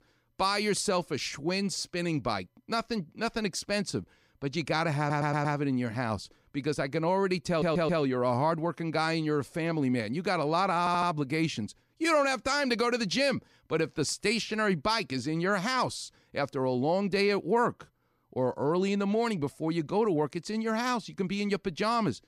Buy yourself a Schwinn spinning bike. Nothing, nothing expensive, but you gotta have it in your house because I can already tell you're a hardworking guy and you're a family man. You got a lot of obligations. You don't have time to go to the gym. But if the stationary bike is in your house after a long day at work or early in the morning before you go to work, it's in your house. You can be in your pajamas